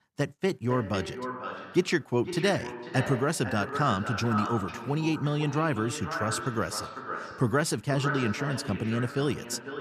that fit your budget. Get your quote today at progressive.com to join the over 28 million drivers who trust Progressive. Progressive Casualty Insurance Company and Affiliates.